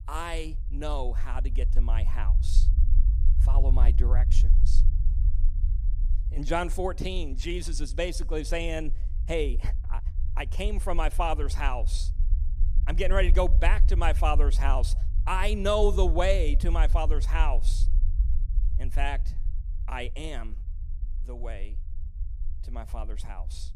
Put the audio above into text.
I know how to get to my house. Follow my directions. In John 14, Jesus is basically saying, Hey, I came from my father's house. I'm getting ready to go back to my father's house. I know the way to my father's house. In fact, I am the way. To my father's house.